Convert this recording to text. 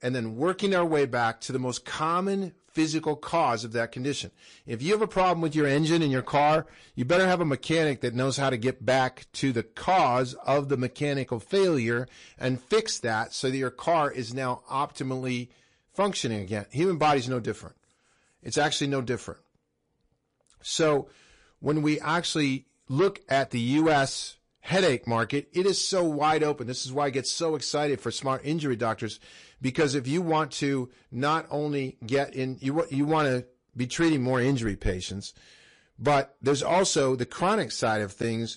and then working our way back to the most common Physical cause of that condition. If you have a problem with your engine in your car, you better have a mechanic that knows how to get back to the cause of the mechanical failure and fix that so that your car is now optimally functioning again. Human body no different. It's actually no different. So when we actually look at the U.S. Headache market, it is so wide open. This is why I get so excited for smart injury doctors because if you want to not only get in, you, you want to be treating more injury patients, but there's also the chronic side of things